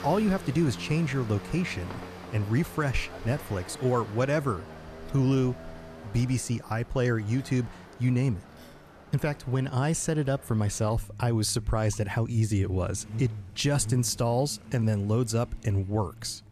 All you have to do is change your location. And refresh Netflix or whatever, Hulu, BBC, iPlayer, YouTube, you name it. In fact, when I set it up for myself, I was surprised at how easy it was. It just installs and then loads up and works.